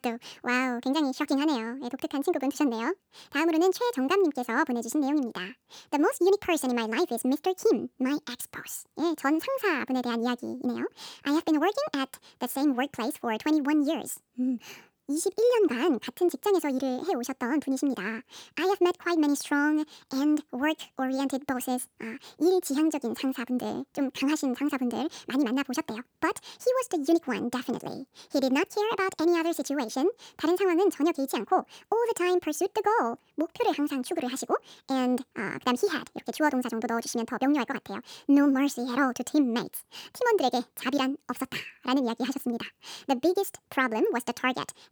와우, 굉장히 쇼킹하네요. 독특한 친구분 두셨네요. 다음으로는 최정감님께서 보내주신 내용입니다. The most unique person in my life is Mr. Kim, my ex-boss. 예, 전 상사분에 대한 이야기이네요. I have been working at the same workplace for 21 years. 음, 21년간 같은 직장에서 일을 해오셨던 분이십니다. I have met quite many strong and work-oriented bosses. 아, 일지향적인 상사분들, 좀 강하신 상사분들 많이 만나보셨대요. But he was the unique one, definitely. He did not care about any other situation. 다른 상황은 전혀 개의치 않고, all the time pursued the goal. 목표를 항상 추구를 하시고, and uh, 그다음 he had 이렇게 주어 동사 정도 넣어주시면 더 명료할 것 같아요. No mercy at all to teammates. 팀원들에게 자비란 없었다라는 이야기하셨습니다. The biggest problem was the target